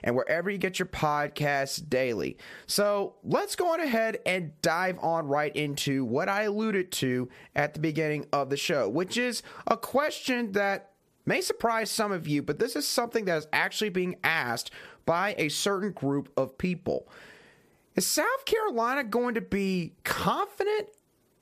and wherever you get your podcasts daily. So let's go on ahead and dive on right into what I alluded to at the beginning of the show, which is a question that may surprise some of you, but this is something that is actually being asked by a certain group of people. Is South Carolina going to be confident